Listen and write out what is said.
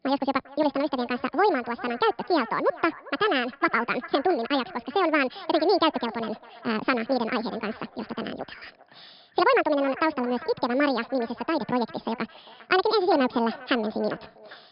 Mä olen joskus jopa julistanut ystävien kanssa voimaantua sanan käyttökieltoon, mutta... Mä tänään vapautan sen tunnin ajaksi, koska se on vaan jotenkin niin käyttökelpoinen sana niiden aiheiden kanssa, josta tänään jutellaan. Sillä voimaantuminen on taustalla myös Itkevä Maria-nimisessä taideprojektissa, joka ainakin ensisilmäyksellä hämmensi minut.